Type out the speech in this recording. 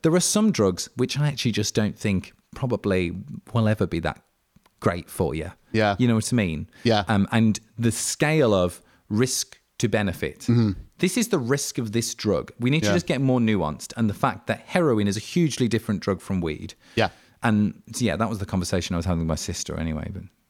there are some drugs which I actually just don't think probably will ever be that great for you. Yeah. You know what I mean? Yeah. Um, and the scale of risk to benefit. Mm-hmm. This is the risk of this drug. We need to yeah. just get more nuanced. And the fact that heroin is a hugely different drug from weed. Yeah. And yeah, that was the conversation I was having with my sister anyway, but we